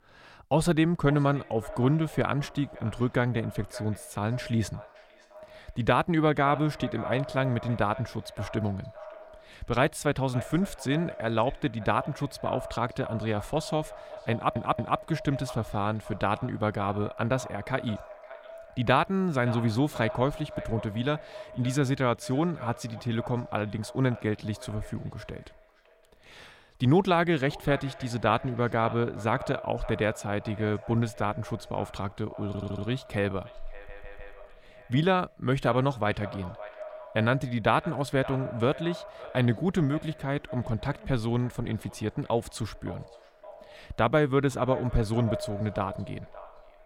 Außerdem könne man auf Gründe für Anstieg und Rückgang der Infektionszahlen schließen. Die Datenübergabe steht im Einklang mit den Datenschutzbestimmungen. Bereits 2015 erlaubte die Datenschutzbeauftragte Andrea Vosshoff ein abgestimmtes Verfahren für Datenübergabe an das RKI. Die Daten seien sowieso freikäuflich, betonte Wieler. In dieser Situation hat sie die Telekom allerdings unentgeltlich zur Verfügung gestellt. Die Notlage rechtfertigt diese Datenübergabe, sagte auch der derzeitige Bundesdatenschutzbeauftragte Ulrich Kälber. Wieler möchte aber noch weitergehen. Er nannte die Datenauswertung wörtlich eine gute Möglichkeit, um Kontaktpersonen von Infizierten aufzuspüren. Dabei würde es aber um personenbezogene Daten gehen.